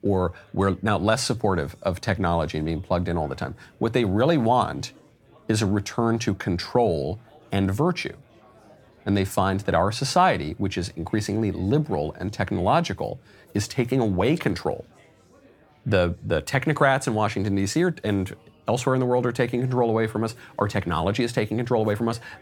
or we're now less supportive of technology and being plugged in all the time, what they really want is a return to control and virtue. And they find that our society, which is increasingly liberal and technological, is taking away control. The, the technocrats in Washington, D.C., are, and elsewhere in the world are taking control away from us. Our technology is taking control away from us.